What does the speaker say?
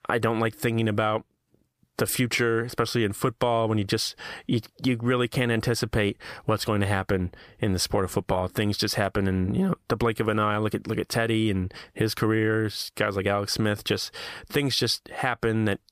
i don't like thinking about the future, especially in football when you just you, you really can't anticipate what 's going to happen in the sport of football. Things just happen in you know the blink of an eye look at look at Teddy and his careers guys like alex Smith just things just happen that